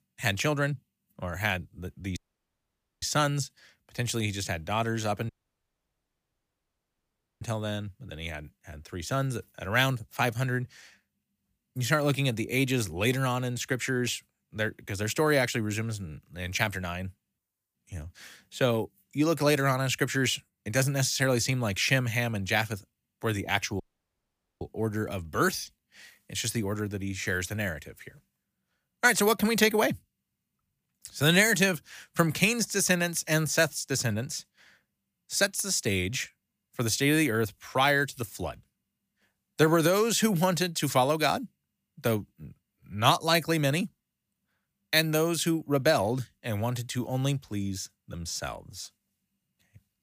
had children. Or had these the sons? Potentially, he just had daughters up until then. But then he had had three sons at, at around 500. You start looking at the ages later on in scriptures, because their story actually resumes in, in chapter nine. You know, so you look later on in scriptures. It doesn't necessarily seem like Shem, Ham, and Japheth were the actual order of birth. It's just the order that he shares the narrative here. All right. So what can we take away? So the narrative from Cain's descendants and Seth's descendants. Sets the stage for the state of the earth prior to the flood. There were those who wanted to follow God, though not likely many, and those who rebelled and wanted to only please themselves. Okay.